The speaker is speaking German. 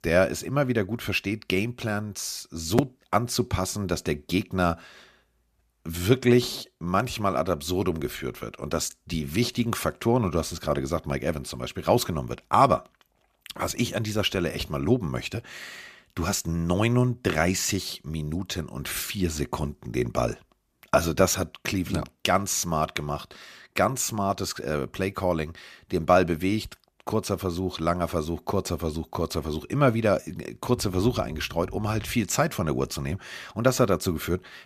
der es immer wieder gut versteht, Gameplans so anzupassen, dass der Gegner wirklich manchmal ad absurdum geführt wird und dass die wichtigen Faktoren, und du hast es gerade gesagt, Mike Evans zum Beispiel, rausgenommen wird. Aber was ich an dieser Stelle echt mal loben möchte, du hast 39 Minuten und 4 Sekunden den Ball. Also das hat Cleveland ja. ganz smart gemacht. Ganz smartes äh, Play Calling, den Ball bewegt, kurzer Versuch, langer Versuch, kurzer Versuch, kurzer Versuch, immer wieder kurze Versuche eingestreut, um halt viel Zeit von der Uhr zu nehmen und das hat dazu geführt,